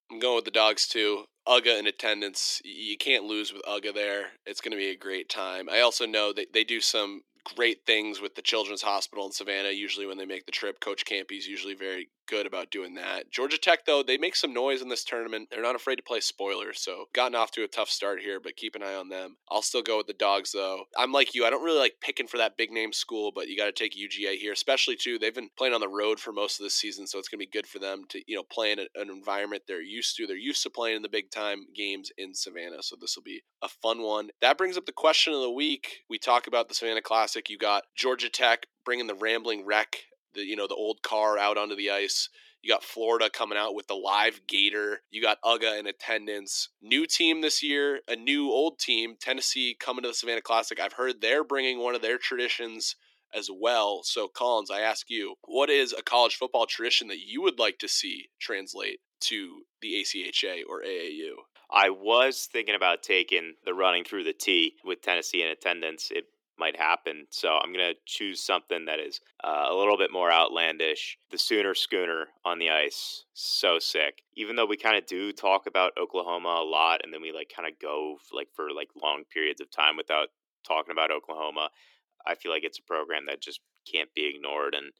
i'm going with the dogs too uga in attendance you can't lose with uga there it's going to be a great time i also know that they do some great things with the children's hospital in savannah usually when they make the trip coach campy's usually very good about doing that georgia tech though they make some noise in this tournament they're not afraid to play spoilers so gotten off to a tough start here but keep an eye on them i'll still go with the dogs though i'm like you i don't really like picking for that big name school but you got to take uga here especially too they've been playing on the road for most of this season so it's going to be good for them to you know, play in an environment they're used Used to, they're used to playing in the big time games in Savannah. So this will be a fun one. That brings up the question of the week. We talk about the Savannah Classic. You got Georgia Tech bringing the rambling wreck, the you know the old car out onto the ice. You got Florida coming out with the live gator. You got UGA in attendance. New team this year, a new old team. Tennessee coming to the Savannah Classic. I've heard they're bringing one of their traditions as well. So Collins, I ask you, what is a college football tradition that you would like to see translate? to the ACHA or AAU. I was thinking about taking the running through the T with Tennessee in attendance, it might happen. So I'm going to choose something that is uh, a little bit more outlandish, the Sooner Schooner on the ice. So sick, even though we kind of do talk about Oklahoma a lot. And then we like kind of go f- like for like long periods of time without talking about Oklahoma. I feel like it's a program that just can't be ignored, and